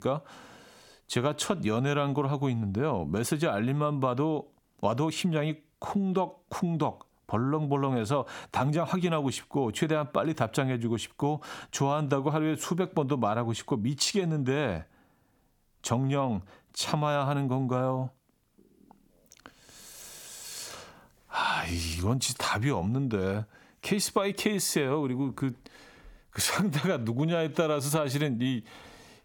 제가 첫 연애란 걸 하고 있는데요. 메시지 알림만 봐도, 와도 심장이 쿵덕쿵덕. 벌렁벌렁해서 당장 확인하고 싶고 최대한 빨리 답장해주고 싶고 좋아한다고 하루에 수백 번도 말하고 싶고 미치겠는데 정녕 참아야 하는 건가요 아 이건 진짜 답이 없는데 케이스 바이 케이스예요 그리고 그그 그 상대가 누구냐에 따라서 사실은